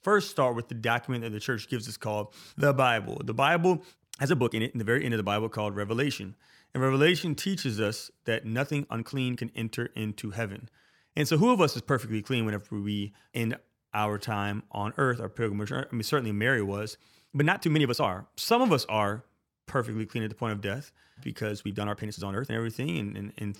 first start with the document that the church gives us called the Bible. The Bible has a book in it in the very end of the bible called revelation and revelation teaches us that nothing unclean can enter into heaven and so who of us is perfectly clean whenever we in our time on earth our pilgrimage i mean certainly mary was but not too many of us are some of us are perfectly clean at the point of death because we've done our penances on earth and everything and, and, and